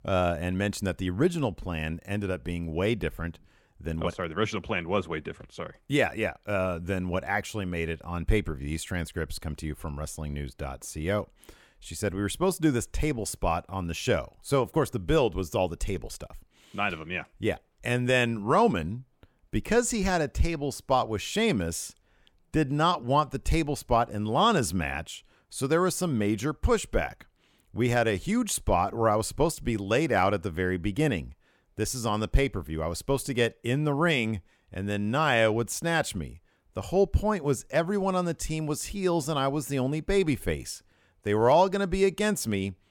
and mentioned that the original plan ended up being way different than oh, what. Sorry. The original plan was way different. Sorry. Yeah. Yeah. Uh, than what actually made it on pay per view. These transcripts come to you from wrestlingnews.co. She said, We were supposed to do this table spot on the show. So, of course, the build was all the table stuff. Nine of them. Yeah. Yeah. And then Roman, because he had a table spot with Sheamus did not want the table spot in lana's match so there was some major pushback we had a huge spot where i was supposed to be laid out at the very beginning this is on the pay per view i was supposed to get in the ring and then naya would snatch me the whole point was everyone on the team was heels and i was the only baby face they were all going to be against me